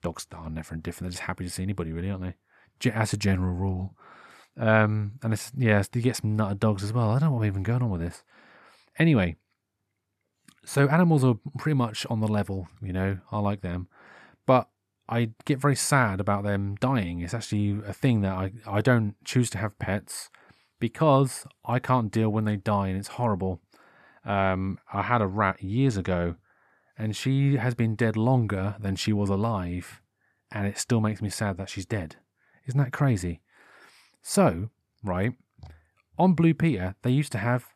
Dogs that are never indifferent. They're just happy to see anybody, really, aren't they? as a general rule. Um and it's yeah, you get some nutter dogs as well. I don't know what we're even going on with this. Anyway, so animals are pretty much on the level, you know, I like them. But I get very sad about them dying. It's actually a thing that I I don't choose to have pets because I can't deal when they die and it's horrible. Um I had a rat years ago and she has been dead longer than she was alive and it still makes me sad that she's dead isn't that crazy so right on blue Peter, they used to have